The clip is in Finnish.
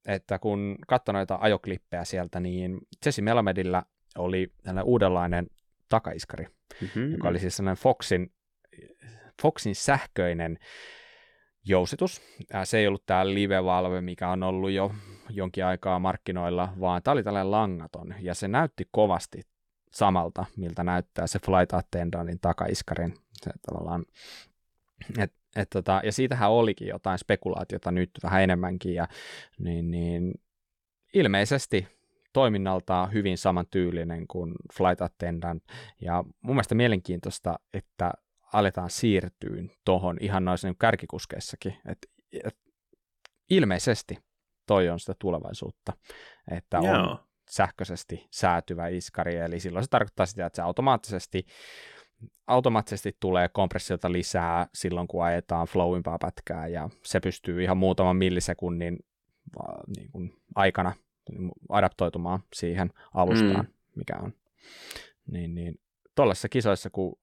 että kun katsoin noita ajoklippejä sieltä, niin Jesse Melamedillä oli tällainen uudenlainen takaiskari, mm-hmm. joka oli siis sellainen Foxin, Foxin sähköinen jousitus, se ei ollut tämä live valve, mikä on ollut jo jonkin aikaa markkinoilla, vaan tämä oli tällainen langaton, ja se näytti kovasti samalta, miltä näyttää se Flight Attendantin takaiskarin, se et, et tota, ja siitähän olikin jotain spekulaatiota nyt vähän enemmänkin, ja, niin, niin ilmeisesti toiminnaltaan hyvin samantyylinen kuin Flight Attendant, ja mun mielestä mielenkiintoista, että aletaan siirtyyn tuohon ihan noissa kärkikuskeissakin, että ilmeisesti toi on sitä tulevaisuutta, että on yeah. sähköisesti säätyvä iskari, eli silloin se tarkoittaa sitä, että se automaattisesti, automaattisesti tulee kompressiota lisää silloin, kun ajetaan flowinpaa pätkää, ja se pystyy ihan muutaman millisekunnin aikana adaptoitumaan siihen alustaan, mm. mikä on. Niin, niin kisoissa, kun